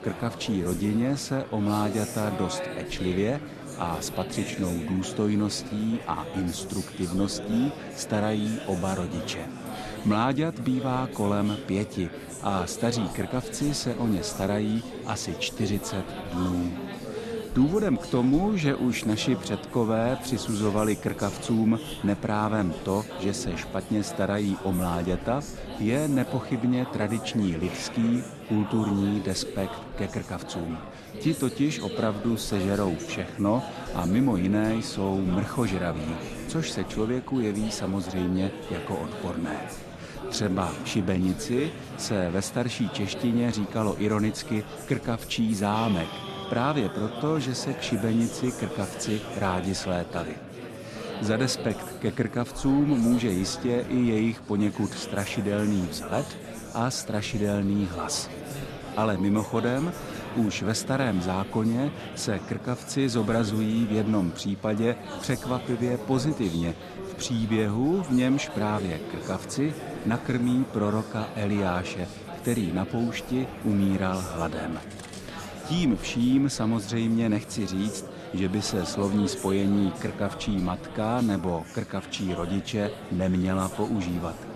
krkavčí rodině se o dost pečlivě a s patřičnou důstojností a instruktivností starají oba rodiče. Mláďat bývá kolem pěti a staří krkavci se o ně starají asi čtyřicet dnů. Důvodem k tomu, že už naši předkové přisuzovali krkavcům neprávem to, že se špatně starají o mláděta, je nepochybně tradiční lidský kulturní despekt ke krkavcům. Ti totiž opravdu sežerou všechno a mimo jiné jsou mrchožraví, Což se člověku jeví samozřejmě jako odporné. Třeba šibenici se ve starší češtině říkalo ironicky krkavčí zámek, právě proto, že se k šibenici krkavci rádi slétali. Za despekt ke krkavcům může jistě i jejich poněkud strašidelný vzhled a strašidelný hlas. Ale mimochodem, už ve Starém zákoně se krkavci zobrazují v jednom případě překvapivě pozitivně v příběhu, v němž právě krkavci nakrmí proroka Eliáše, který na poušti umíral hladem. Tím vším samozřejmě nechci říct, že by se slovní spojení krkavčí matka nebo krkavčí rodiče neměla používat.